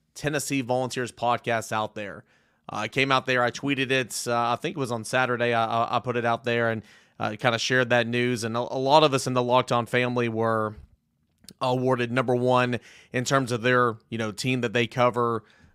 tennessee volunteers podcast out there I uh, came out there. I tweeted it. Uh, I think it was on Saturday. I, I, I put it out there and uh, kind of shared that news. And a, a lot of us in the Locked On family were awarded number one in terms of their you know team that they cover